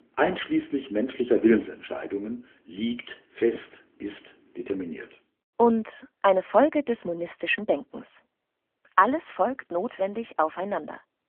einschließlich menschlicher Willensentscheidungen, liegt fest, ist determiniert. Und eine Folge des monistischen Denkens alles folgt notwendig aufeinander